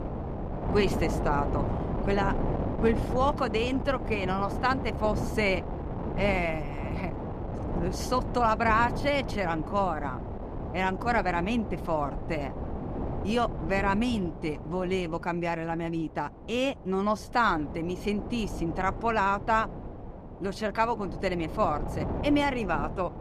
Questo è stato, quella, quel fuoco dentro che nonostante fosse eh, sotto la brace, c'era ancora, era ancora veramente forte. Io veramente volevo cambiare la mia vita e nonostante mi sentissi intrappolata, lo cercavo con tutte le mie forze e mi è arrivato